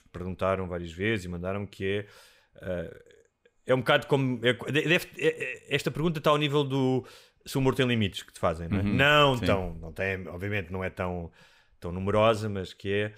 perguntaram várias vezes e mandaram-me que é uh, é um bocado como é, deve, é, esta pergunta está ao nível do se o humor tem limites que te fazem não, é? uhum, não, tão, não tem, obviamente não é tão tão numerosa, mas que é